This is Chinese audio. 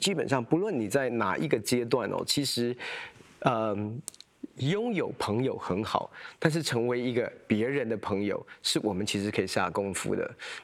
基本上不论你在哪一个阶段哦，其实，嗯、呃。拥有朋友很好，但是成为一个别人的朋友，是我们其实可以下功夫的